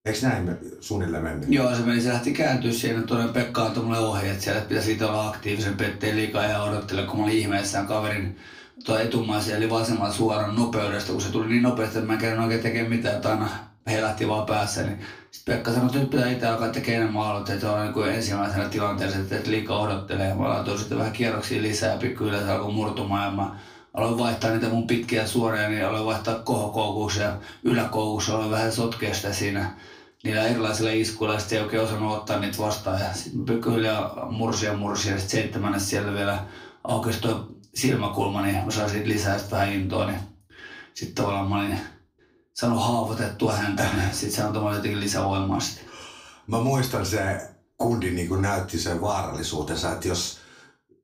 Eikö näin suunnille mennään? Joo, se meni, se lähti kääntyä siinä, että Pekka antoi mulle ohjeet. siellä pitäisi siitä olla aktiivisen petteen liikaa ja odottele, kun olin ihmeessä kaverin etumaisia eli vasemman suoran nopeudesta, kun se tuli niin nopeasti, että mä en käynyt oikein tekemään mitään, aina lähti vaan päässä, niin sitten Pekka sanoi, että pitää itse alkaa tehdä enemmän aloitteita, että ollaan niin ensimmäisenä tilanteessa, että liikaa odottelee, ja mä sitten vähän kierroksiin lisää, pikku pikkuhiljaa se alkoi murtumaan, aloin vaihtaa niitä mun pitkiä suoria, niin aloin vaihtaa kohokoukuus ja yläkoukuus, aloin vähän sotkeesta siinä niillä erilaisilla iskuilla, ja sitten ei oikein osannut ottaa niitä vastaan, ja sitten mä pykyhiljaa ja mursi, ja sitten seitsemänne siellä vielä aukesi tuo silmäkulma, niin sain siitä lisää, sitten vähän intoa, niin sitten tavallaan mä olin saanut haavoitettua häntä, niin sitten se on mulle jotenkin lisävoimaa sitten. Mä muistan se kundi niin kuin näytti sen vaarallisuutensa, että jos